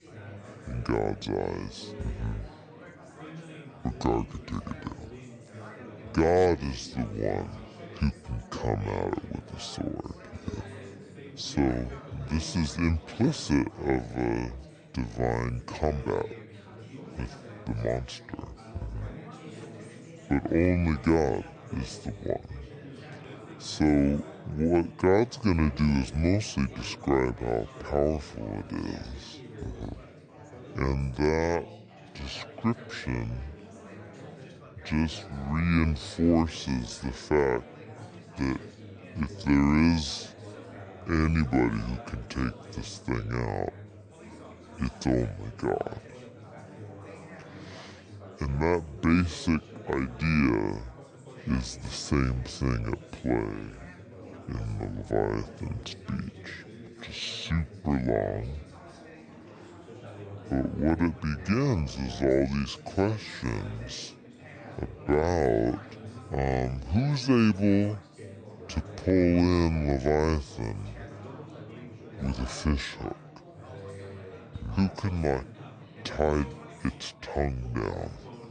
in God's eyes. Mm-hmm. But God can take it down. God is the one who can come at it with a sword. Yeah. So this is implicit of a divine combat with the monster. Mm-hmm. But only God is the one. So what God's going to do is mostly describe how powerful it is. Uh-huh. And that Description just reinforces the fact that if there is anybody who can take this thing out, it's only God. And that basic idea is the same thing at play in the Leviathan speech, which is super long. But what it begins is all these questions about um, who's able to pull in Leviathan with a fish hook? Mm. Who can like tie its tongue down